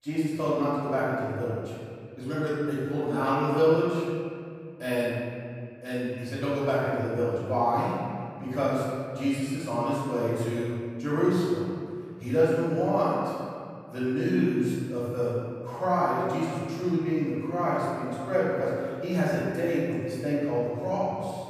jesus told him not to go back into the village because remember they pulled him out of the village and and he said don't go back into the village why because jesus is on his way to jerusalem he doesn't want the news of the christ jesus truly being the christ being spread because he has a date with this thing called the cross